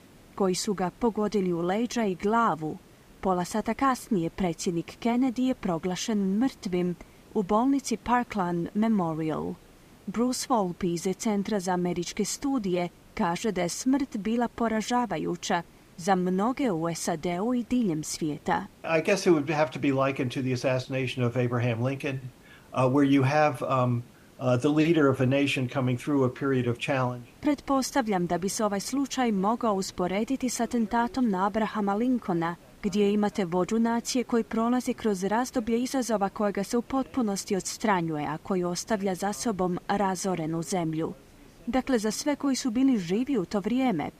koji su ga pogodili u leđa i glavu. Pola sata kasnije predsjednik Kennedy je proglašen mrtvim u bolnici Parkland Memorial. Bruce Walpy centra zameričke za studije kaže da smrt bila poražavajuća za mnoge USAO i dijelom svijeta. I guess it would have to be likened to the assassination of Abraham Lincoln, uh, where you have um... Predpostavljam da bi se ovaj slučaj mogao usporediti s atentatom na Abrahama Lincolna, gdje imate vođu nacije koji prolazi kroz razdoblje izazova kojega se u potpunosti odstranjuje, a koji ostavlja za sobom razorenu zemlju. Dakle, za sve koji su bili živi u to vrijeme,